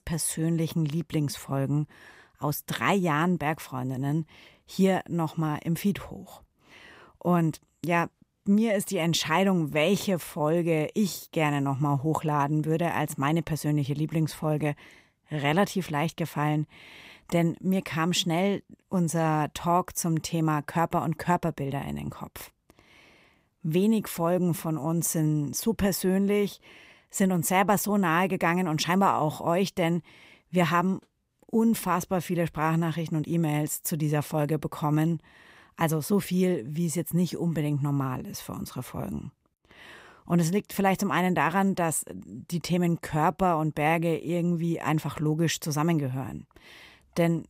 persönlichen Lieblingsfolgen aus drei Jahren Bergfreundinnen hier nochmal im Feed hoch. Und ja, mir ist die Entscheidung, welche Folge ich gerne nochmal hochladen würde als meine persönliche Lieblingsfolge, relativ leicht gefallen, denn mir kam schnell unser Talk zum Thema Körper und Körperbilder in den Kopf. Wenig Folgen von uns sind so persönlich, sind uns selber so nahe gegangen und scheinbar auch euch, denn wir haben unfassbar viele Sprachnachrichten und E-Mails zu dieser Folge bekommen. Also so viel, wie es jetzt nicht unbedingt normal ist für unsere Folgen. Und es liegt vielleicht zum einen daran, dass die Themen Körper und Berge irgendwie einfach logisch zusammengehören. Denn